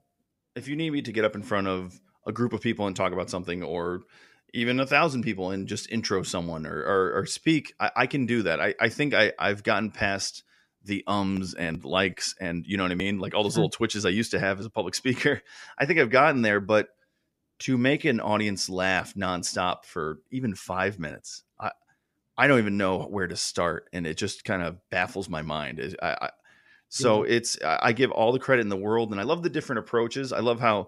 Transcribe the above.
if you need me to get up in front of a group of people and talk about something, or even a thousand people and just intro someone or, or, or speak, I, I can do that. I, I think I, I've gotten past the ums and likes and you know what I mean? Like all those little twitches I used to have as a public speaker. I think I've gotten there, but to make an audience laugh nonstop for even five minutes, I I don't even know where to start. And it just kind of baffles my mind. I, I So yeah. it's I give all the credit in the world and I love the different approaches. I love how,